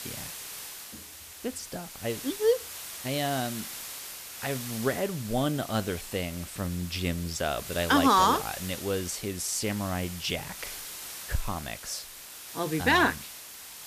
yeah good stuff i mm-hmm. i um i've read one other thing from jim zub that i uh-huh. liked a lot and it was his samurai jack comics i'll be um, back